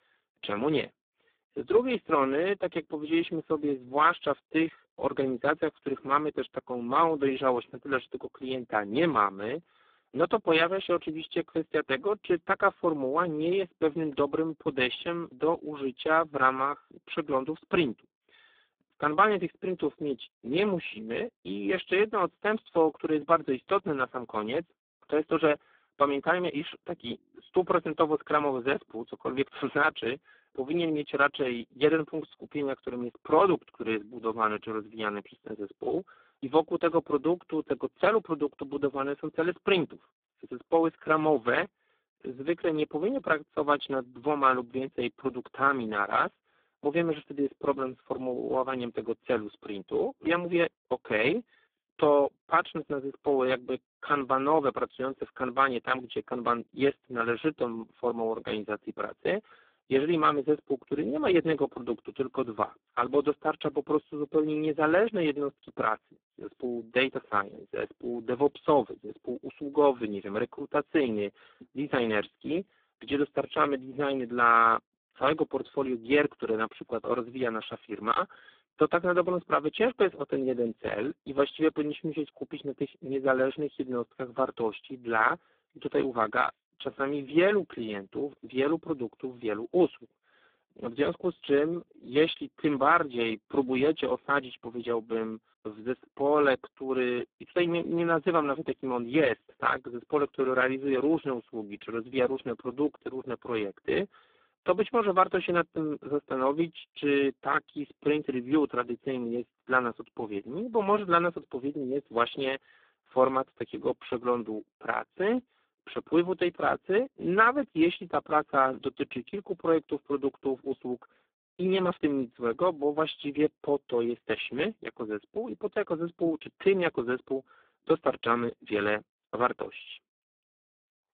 czemu nie. Z drugiej strony, tak jak powiedzieliśmy sobie, zwłaszcza w tych organizacjach, w których mamy też taką małą dojrzałość na tyle, że tego klienta nie mamy, no to pojawia się oczywiście kwestia tego, czy taka formuła nie jest pewnym dobrym podejściem do użycia w ramach przeglądów sprintu. Kanbanie tych sprintów mieć nie musimy, i jeszcze jedno odstępstwo, które jest bardzo istotne na sam koniec, to jest to, że pamiętajmy, iż taki stuprocentowo skramowy zespół, cokolwiek to znaczy, powinien mieć raczej jeden punkt skupienia, którym jest produkt, który jest budowany czy rozwijany przez ten zespół, i wokół tego produktu, tego celu produktu, budowane są cele sprintów. Zespoły skramowe zwykle nie powinny pracować nad dwoma lub więcej produktami naraz, bo wiemy, że wtedy jest problem z formułowaniem tego celu sprintu. Ja mówię okej, okay, to patrząc na zespoły jakby kanbanowe, pracujące w kanbanie, tam gdzie kanban jest należytą formą organizacji pracy, jeżeli mamy zespół, który nie ma jednego produktu, tylko dwa, albo dostarcza po prostu zupełnie niezależne jednostki pracy, zespół data science, zespół devopsowy, zespół usługowy, nie wiem, rekrutacyjny, designerski, gdzie dostarczamy designy dla Całego portfolio gier, które na przykład rozwija nasza firma, to tak na dobrą sprawę ciężko jest o ten jeden cel i właściwie powinniśmy się skupić na tych niezależnych jednostkach wartości dla, i tutaj uwaga, czasami wielu klientów, wielu produktów, wielu usług. W związku z czym, jeśli tym bardziej próbujecie osadzić, powiedziałbym, w zespole, który, i tutaj nie, nie nazywam nawet jakim on jest, tak, zespole, który realizuje różne usługi, czy rozwija różne produkty, różne projekty. To być może warto się nad tym zastanowić, czy taki sprint review tradycyjny jest dla nas odpowiedni, bo może dla nas odpowiedni jest właśnie format takiego przeglądu pracy, przepływu tej pracy, nawet jeśli ta praca dotyczy kilku projektów, produktów, usług i nie ma w tym nic złego, bo właściwie po to jesteśmy jako zespół i po to jako zespół, czy tym jako zespół dostarczamy wiele wartości.